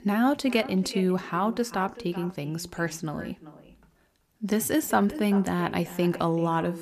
now to get into how to stop taking things personally. This is something that I think a lot of